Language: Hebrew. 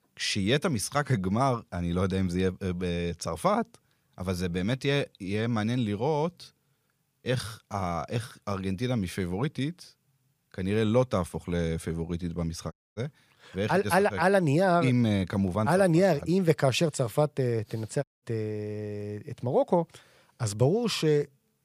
כשיהיה את המשחק הגמר, אני לא יודע אם זה יהיה בצרפת, אבל זה באמת יהיה, יהיה מעניין לראות איך, איך ארגנטינה מפייבוריטית, כנראה לא תהפוך לפייבוריטית במשחק הזה, ואיך היא כמובן... על הנייר, אם וכאשר צרפת תנצח את, את מרוקו, אז ברור